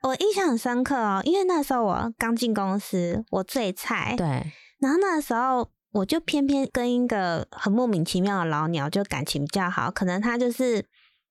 我印象很深刻哦、喔，因为那时候我刚进公司，我最菜。对，然后那时候我就偏偏跟一个很莫名其妙的老鸟就感情比较好，可能他就是